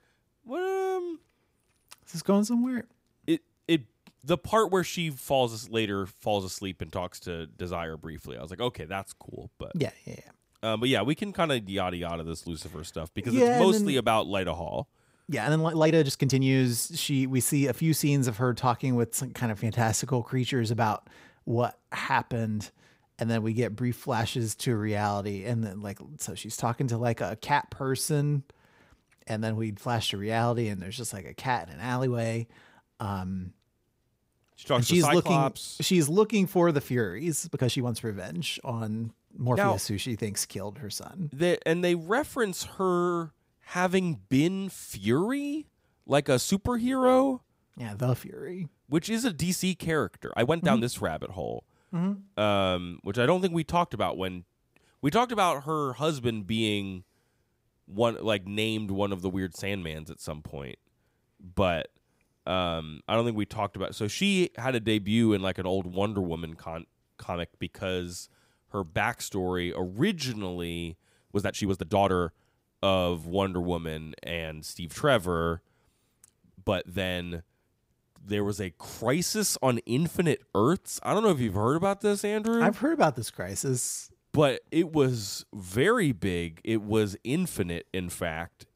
what are is this going somewhere it it the part where she falls later falls asleep and talks to desire briefly i was like okay that's cool but yeah yeah, yeah. Uh, but yeah we can kind of yada yada this lucifer stuff because yeah, it's mostly then, about Lita hall yeah and then Lyda just continues she we see a few scenes of her talking with some kind of fantastical creatures about what happened and then we get brief flashes to reality and then like so she's talking to like a cat person and then we'd flash to reality and there's just like a cat in an alleyway um she talks she's, to looking, she's looking for the furies because she wants revenge on morpheus now, who she thinks killed her son they, and they reference her having been fury like a superhero yeah the fury which is a dc character i went down mm-hmm. this rabbit hole mm-hmm. um, which i don't think we talked about when we talked about her husband being one like named one of the weird sandmans at some point but um i don't think we talked about it. so she had a debut in like an old wonder woman con comic because her backstory originally was that she was the daughter of wonder woman and steve trevor but then there was a crisis on infinite earths i don't know if you've heard about this andrew i've heard about this crisis but it was very big it was infinite in fact